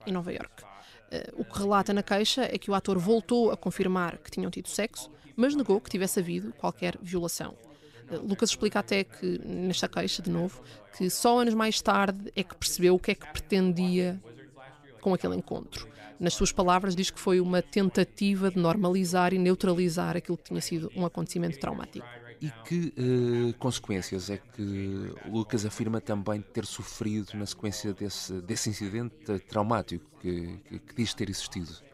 em Nova York. O que relata na caixa é que o ator voltou a confirmar que tinham tido sexo, mas negou que tivesse havido qualquer violação. Lucas explica até que, nesta caixa de novo, que só anos mais tarde é que percebeu o que é que pretendia com aquele encontro. Nas suas palavras, diz que foi uma tentativa de normalizar e neutralizar aquilo que tinha sido um acontecimento traumático e que uh, consequências é que Lucas afirma também ter sofrido na sequência desse desse incidente traumático que, que, que diz ter existido